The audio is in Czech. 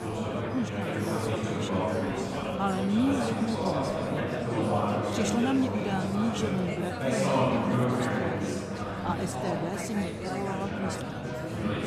Možná byl schopen všeho, ale mě jednou pomohl. Přišlo na mě udání, že můj bratr je nelegálně v Austrálii a STB si mě povolala k výslechu.